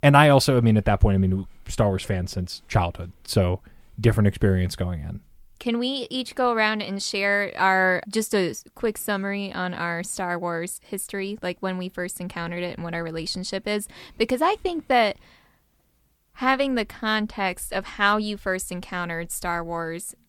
and I also, I mean, at that point, I mean, Star Wars fan since childhood, so different experience going in. Can we each go around and share our just a quick summary on our Star Wars history, like when we first encountered it and what our relationship is? Because I think that having the context of how you first encountered Star Wars